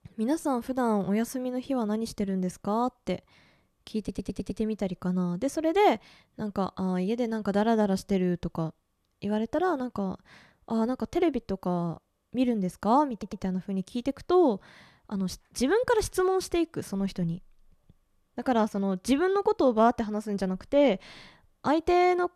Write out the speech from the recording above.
皆さん普段お休みの日は何してるんですかって聞いてみたりかなでそれでなんかあ家でなんかダラダラしてるとか言われたらなんかあなんかテレビとか見るんですか？みたいな風に聞いていくと、あの自分から質問していく。その人にだから、その自分のことをバーって話すんじゃなくて、相手の